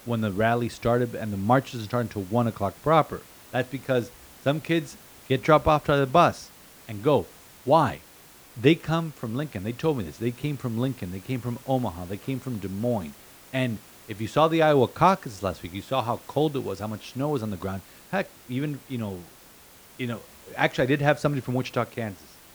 when the rally started, and the marches are starting to one o'clock proper. That's because some kids get dropped off to the bus and go. Why? They come from Lincoln. They told me this. They came from Lincoln. They came from Omaha. They came from Des Moines. And if you saw the Iowa caucuses last week, you saw how cold it was, how much snow was on the ground. Heck, even, you know, you know, actually, I did have somebody from Wichita, Kansas.